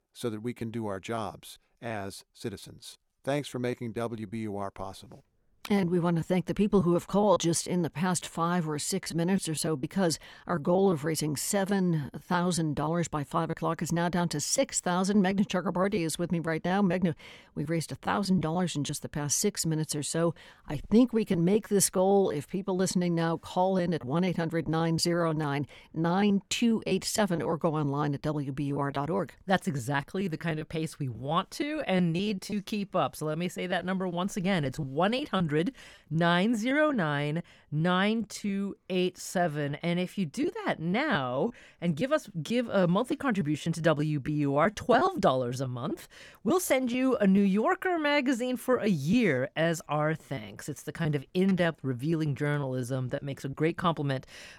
So that we can do our jobs as citizens. Thanks for making WBUR possible. And we want to thank the people who have called just in the past five or six minutes or so because our goal of raising $7,000 by five o'clock is now down to $6,000. Magna Chakrabarty is with me right now. Magna, we've raised $1,000 in just the past six minutes or so. I think we can make this goal if people listening now call in at 1 800 909 9287 or go online at wbur.org. That's exactly the kind of pace we want to and need to keep up. So let me say that number once again it's 1 800. 909-9287 and if you do that now and give us give a monthly contribution to wbur $12 a month we'll send you a new yorker magazine for a year as our thanks it's the kind of in-depth revealing journalism that makes a great compliment